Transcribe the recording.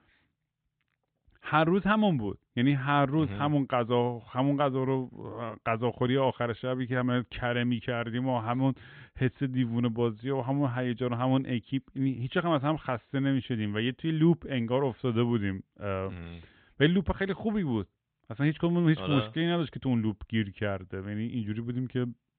هر روز همون بود یعنی هر روز مم. همون غذا همون غذا رو غذاخوری آخر شبی که همه کره می کردیم و همون حس دیونه بازی و همون هیجان و همون اکیپ یعنی هیچ هم از هم خسته نمی و یه توی لوپ انگار افتاده بودیم مم. و لوپ خیلی خوبی بود اصلا هیچ کنون هیچ مشکلی نداشت که تو اون لوپ گیر کرده یعنی اینجوری بودیم